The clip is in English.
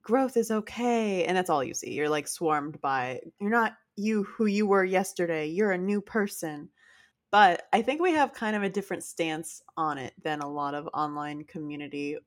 growth is okay. And that's all you see. You're like swarmed by, it. you're not you who you were yesterday. You're a new person. But I think we have kind of a different stance on it than a lot of online community.